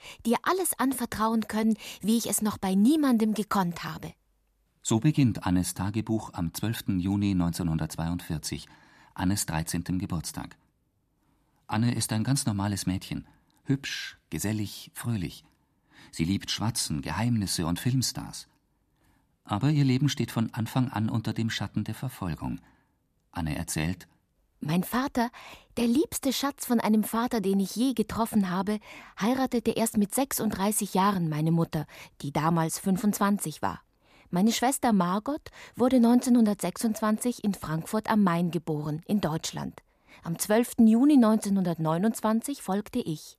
dir alles anvertrauen können, wie ich es noch bei niemandem gekonnt habe. So beginnt Annes Tagebuch am 12. Juni 1942, Annes 13. Geburtstag. Anne ist ein ganz normales Mädchen, hübsch, gesellig, fröhlich. Sie liebt Schwatzen, Geheimnisse und Filmstars. Aber ihr Leben steht von Anfang an unter dem Schatten der Verfolgung. Anne erzählt: Mein Vater, der liebste Schatz von einem Vater, den ich je getroffen habe, heiratete erst mit 36 Jahren meine Mutter, die damals 25 war. Meine Schwester Margot wurde 1926 in Frankfurt am Main geboren, in Deutschland. Am 12. Juni 1929 folgte ich.